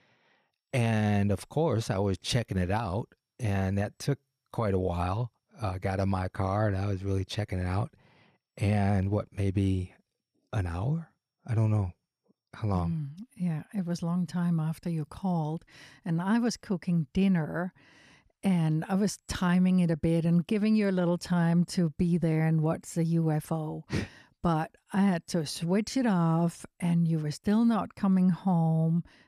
And of course, I was checking it out, and that took quite a while. I uh, got in my car and I was really checking it out. And what, maybe an hour? I don't know. Hello. Mm, yeah, it was a long time after you called and I was cooking dinner and I was timing it a bit and giving you a little time to be there and watch the UFO. but I had to switch it off and you were still not coming home